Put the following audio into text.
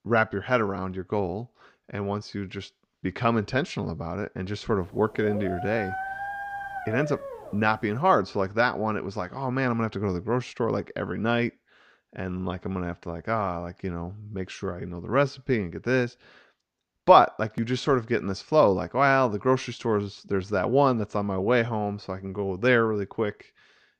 wrap your head around your goal. And once you just become intentional about it and just sort of work it into your day, it ends up not being hard. So like that one, it was like, oh man, I'm gonna have to go to the grocery store like every night. And like I'm gonna have to like, ah, oh, like, you know, make sure I know the recipe and get this. But like you just sort of get in this flow, like, well, the grocery stores, there's that one that's on my way home. So I can go there really quick.